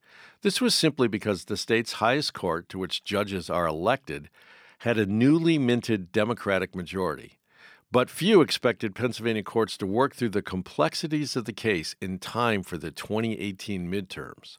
This was simply because the state's highest court to which judges are elected. Had a newly minted Democratic majority. But few expected Pennsylvania courts to work through the complexities of the case in time for the 2018 midterms.